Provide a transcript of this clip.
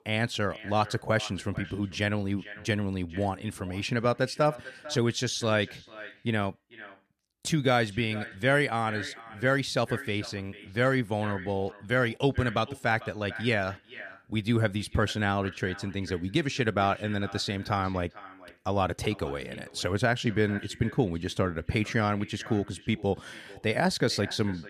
answer lots of questions from people who generally, genuinely want information about that stuff. So it's just like, you know, Two guys being very honest, very self effacing, very vulnerable, very open about the fact that, like, yeah, we do have these personality traits and things that we give a shit about. And then at the same time, like, a lot of takeaway in it. So it's actually been, it's been cool. We just started a Patreon, which is cool because people, they ask us like some,